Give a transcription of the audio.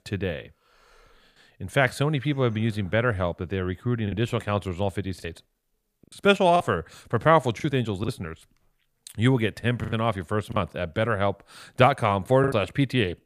today in fact so many people have been using betterhelp that they are recruiting additional counselors in all 50 states it's a special offer for powerful truth angels listeners you will get 10% off your first month at betterhelp.com forward slash pta